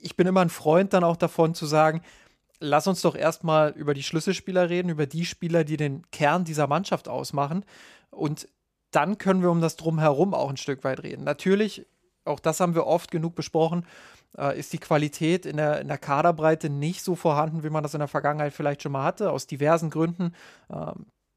ich bin immer ein Freund dann auch davon zu sagen, lass uns doch erstmal über die Schlüsselspieler reden, über die Spieler, die den Kern dieser Mannschaft ausmachen und dann können wir um das drumherum auch ein Stück weit reden. Natürlich. Auch das haben wir oft genug besprochen. Äh, ist die Qualität in der, in der Kaderbreite nicht so vorhanden, wie man das in der Vergangenheit vielleicht schon mal hatte, aus diversen Gründen? Ähm,